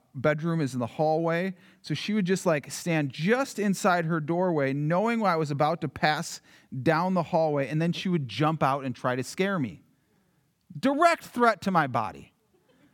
bedroom is in the hallway, so she would just like stand just inside her doorway, knowing what I was about to pass down the hallway, and then she would jump out and try to scare me. Direct threat to my body.